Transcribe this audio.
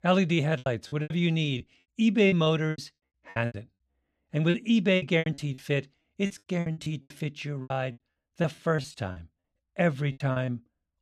LED headlights, whatever you need, eBay Motors has it. And with eBay Guaranteed Fit, it's guaranteed to fit your ride the first time, every time,